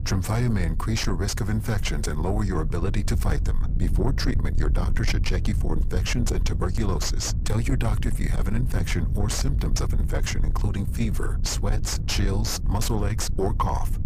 Tremphia may increase your risk of infections and lower your ability to fight them. Before treatment, your doctor should check you for infections and tuberculosis. Tell your doctor if you have an infection or symptoms of infection. Infection, including fever, sweats, chills, muscle aches, or cough.